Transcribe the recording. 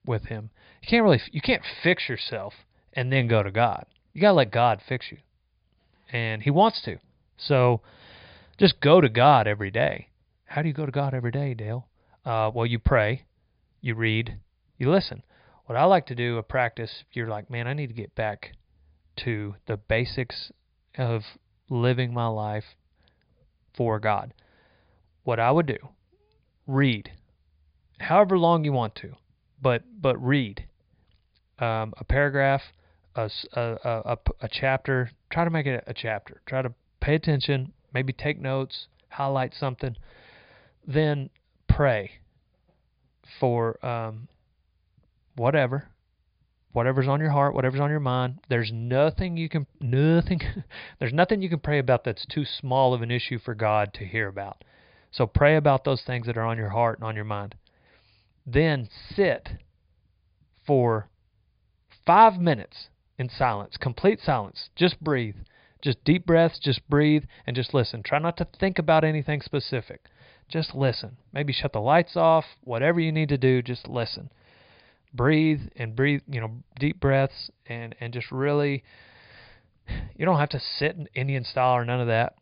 with him you can't really you can't fix yourself and then go to god you got to let god fix you and he wants to so just go to god every day how do you go to god every day dale uh, well you pray you read you listen what i like to do a practice if you're like man i need to get back to the basics of living my life for god what i would do Read however long you want to, but but read um, a paragraph, a, a, a, a chapter, try to make it a chapter. Try to pay attention, maybe take notes, highlight something. Then pray for um, whatever, whatever's on your heart, whatever's on your mind. There's nothing you can nothing. there's nothing you can pray about that's too small of an issue for God to hear about. So pray about those things that are on your heart and on your mind. Then sit for 5 minutes in silence. Complete silence. Just breathe. Just deep breaths, just breathe and just listen. Try not to think about anything specific. Just listen. Maybe shut the lights off, whatever you need to do, just listen. Breathe and breathe, you know, deep breaths and and just really You don't have to sit in Indian style or none of that.